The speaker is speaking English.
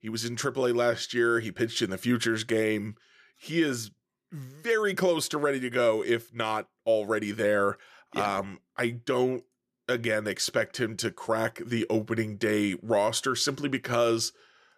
he was in aaa last year he pitched in the futures game he is very close to ready to go if not already there yeah. um i don't again expect him to crack the opening day roster simply because